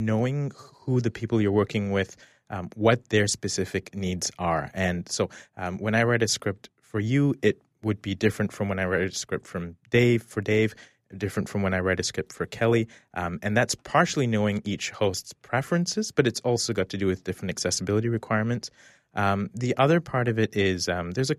knowing who the people you're working with um, what their specific needs are and so um, when i write a script for you it would be different from when i write a script from dave for dave different from when i write a script for kelly um, and that's partially knowing each host's preferences but it's also got to do with different accessibility requirements um, the other part of it is um, there's a